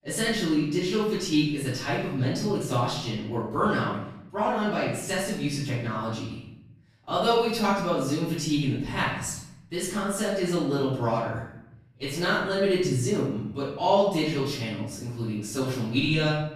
Essentially, digital fatigue is a type of mental exhaustion or burnout brought on by excessive use of technology. Although we've talked about Zoom fatigue in the past, this concept is a little broader. It's not limited to Zoom, but all digital channels, including social media,